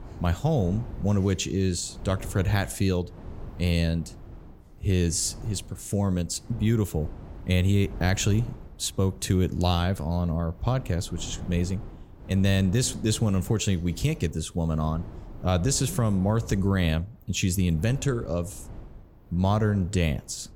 my home, one of which is Dr. Fred Hatfield and his, his performance, beautiful. And he actually spoke to it live on our podcast, which is amazing. And then this, this one, unfortunately we can't get this woman on. Uh, this is from Martha Graham and she's the inventor of modern dance.